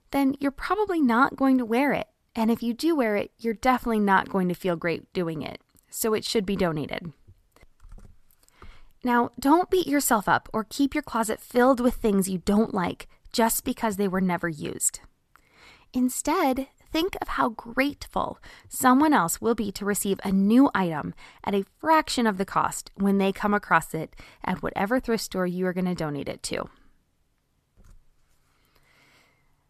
then you're probably not going to wear it. And if you do wear it, you're definitely not going to feel great doing it. So it should be donated. Now, don't beat yourself up or keep your closet filled with things you don't like just because they were never used. Instead, Think of how grateful someone else will be to receive a new item at a fraction of the cost when they come across it at whatever thrift store you are going to donate it to.